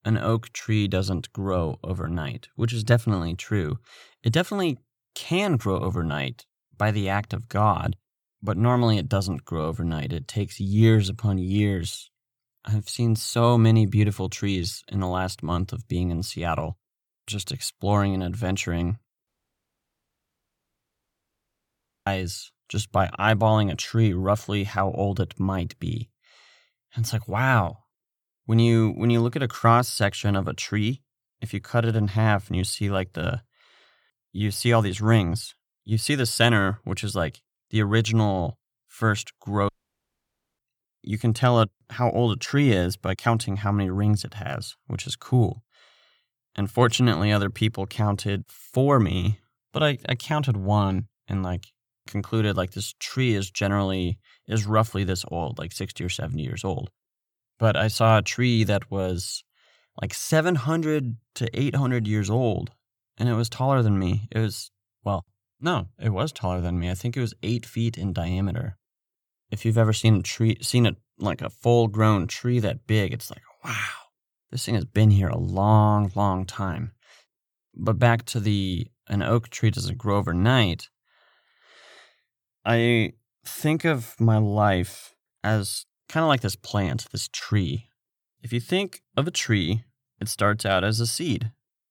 an oak tree doesn't grow overnight which is definitely true it definitely can grow overnight by the act of god but normally it doesn't grow overnight it takes years upon years i've seen so many beautiful trees in the last month of being in seattle just exploring and adventuring size just by eyeballing a tree roughly how old it might be and it's like wow when you when you look at a cross section of a tree if you cut it in half and you see like the you see all these rings you see the center, which is like the original first growth you can tell it how old a tree is by counting how many rings it has, which is cool. and fortunately other people counted for me, but I, I counted one and like concluded like this tree is generally is roughly this old, like 60 or 70 years old. but i saw a tree that was like 700 to 800 years old and it was taller than me. it was, well, no, it was taller than me. I think it was eight feet in diameter. If you've ever seen a tree, seen it like a full grown tree that big, it's like, wow, this thing has been here a long, long time. But back to the an oak tree doesn't grow overnight. I think of my life as kind of like this plant, this tree. If you think of a tree, it starts out as a seed,